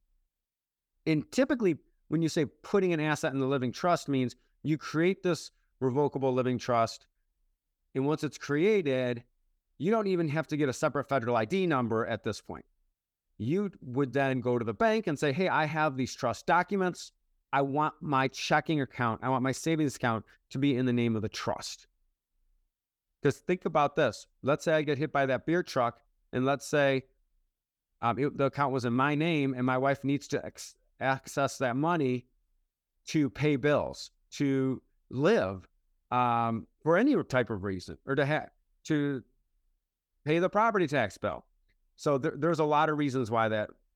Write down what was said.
And typically, when you say putting an asset in the living trust, means you create this revocable living trust. And once it's created, you don't even have to get a separate federal ID number at this point. You would then go to the bank and say, hey, I have these trust documents. I want my checking account, I want my savings account to be in the name of the trust. Because think about this let's say I get hit by that beer truck, and let's say um, it, the account was in my name, and my wife needs to ex- access that money to pay bills, to live um for any type of reason or to ha- to pay the property tax bill so there, there's a lot of reasons why that